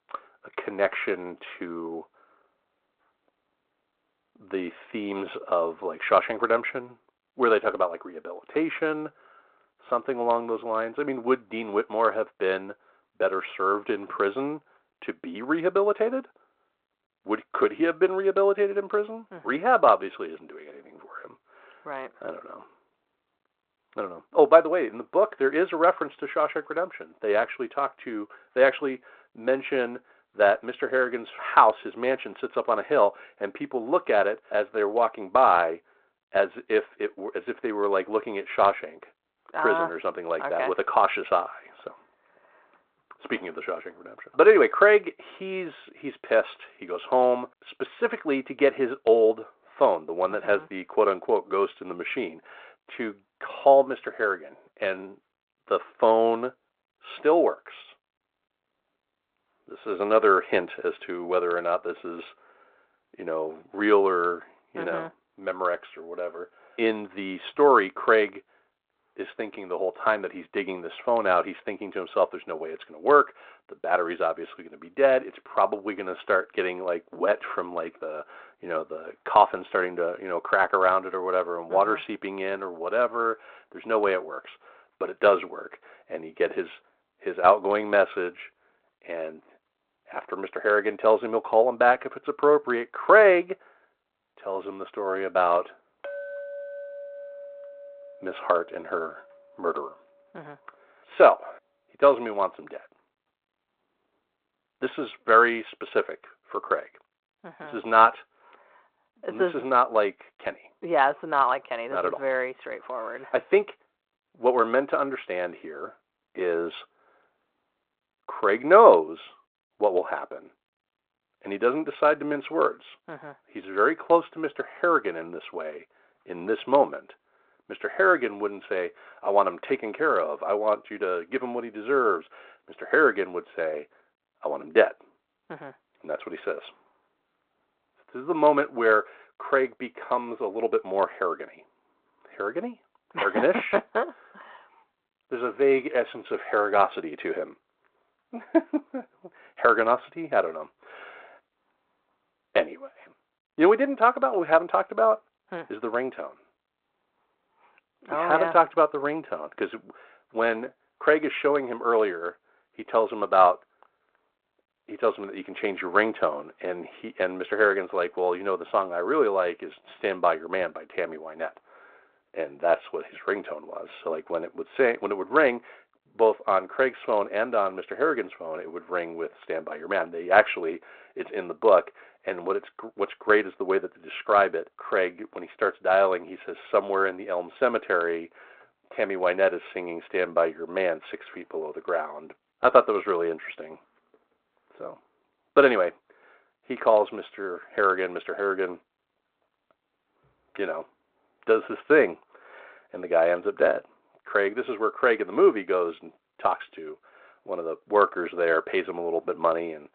a connection to the themes of like Shawshank Redemption, where they talk about like rehabilitation, something along those lines. I mean, would Dean Whitmore have been better served in prison to be rehabilitated? Would could he have been rehabilitated in prison? Mm-hmm. Rehab obviously isn't doing anything for him. Right. I don't know. I don't know. Oh, by the way, in the book, there is a reference to Shawshank Redemption. They actually talk to, they actually mention that Mister Harrigan's house, his mansion, sits up on a hill, and people look at it as they're walking by, as if it, were, as if they were like looking at Shawshank, prison uh, or something like okay. that, with a cautious eye. So, speaking of the Shawshank Redemption. But anyway, Craig, he's he's pissed. He goes home specifically to get his old phone, the one that mm-hmm. has the quote unquote ghost in the machine. To call Mr. Harrigan and the phone still works. This is another hint as to whether or not this is, you know, real or, you uh-huh. know, Memorex or whatever. In the story, Craig is thinking the whole time that he's digging this phone out, he's thinking to himself there's no way it's going to work. The battery's obviously going to be dead. It's probably going to start getting like wet from like the, you know, the coffin starting to, you know, crack around it or whatever and mm-hmm. water seeping in or whatever. There's no way it works. But it does work and he get his his outgoing message and after Mr. Harrigan tells him he'll call him back if it's appropriate, Craig tells him the story about Miss Hart and her murderer. Mm-hmm. So he tells him he wants him dead. This is very specific for Craig. Mm-hmm. This is not this, this is, is not like Kenny. Yeah, this is not like Kenny. Not this is at all. very straightforward. I think what we're meant to understand here is Craig knows what will happen. And he doesn't decide to mince words. Mm-hmm. He's very close to Mr. Harrigan in this way, in this moment. Mr. Harrigan wouldn't say I want him taken care of I want you to give him what he deserves Mr. Harrigan would say I want him dead mm-hmm. And that's what he says so This is the moment where Craig becomes a little bit more Harrigany Harrigany? harrigan There's a vague essence of Harrigosity to him Harriganosity? I don't know Anyway You know what we didn't talk about? What we haven't talked about? Mm. Is the ringtone. We oh, haven't yeah. talked about the ringtone because when Craig is showing him earlier, he tells him about. He tells him that you can change your ringtone, and he and Mr. Harrigan's like, well, you know, the song I really like is "Stand by Your Man" by Tammy Wynette, and that's what his ringtone was. So, like, when it would say, when it would ring, both on Craig's phone and on Mr. Harrigan's phone, it would ring with "Stand by Your Man." They actually, it's in the book and what it's, what's great is the way that they describe it craig when he starts dialing he says somewhere in the elm cemetery tammy wynette is singing stand by your man six feet below the ground i thought that was really interesting so but anyway he calls mr harrigan mr harrigan you know does his thing and the guy ends up dead craig this is where craig in the movie goes and talks to one of the workers there pays him a little bit of money and